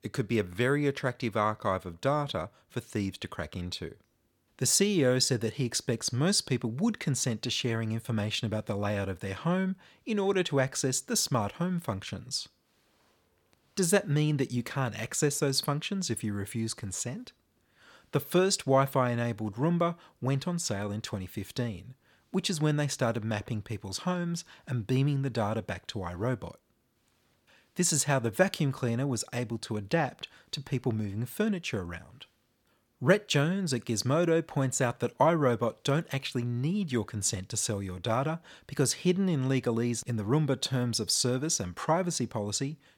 It could be a very attractive archive of data for thieves to crack into. The CEO said that he expects most people would consent to sharing information about the layout of their home in order to access the smart home functions. Does that mean that you can't access those functions if you refuse consent? The first Wi Fi enabled Roomba went on sale in 2015, which is when they started mapping people's homes and beaming the data back to iRobot. This is how the vacuum cleaner was able to adapt to people moving furniture around. Rhett Jones at Gizmodo points out that iRobot don't actually need your consent to sell your data because, hidden in legalese in the Roomba Terms of Service and Privacy Policy,